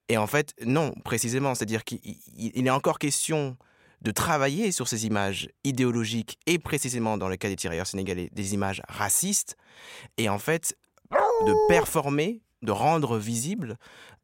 Et en fait, non, précisément, c'est-à-dire qu'il il, il est encore question de travailler sur ces images idéologiques et précisément dans le cas des tirailleurs sénégalais, des images racistes, et en fait de performer, de rendre visible